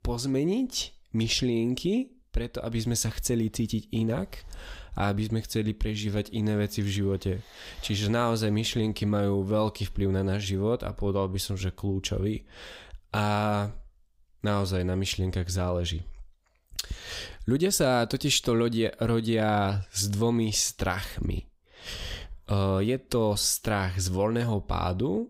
pozmeniť myšlienky preto aby sme sa chceli cítiť inak a aby sme chceli prežívať iné veci v živote. Čiže naozaj myšlienky majú veľký vplyv na náš život a povedal by som, že kľúčový. A naozaj na myšlienkach záleží. Ľudia sa totižto rodia, rodia s dvomi strachmi. E, je to strach z voľného pádu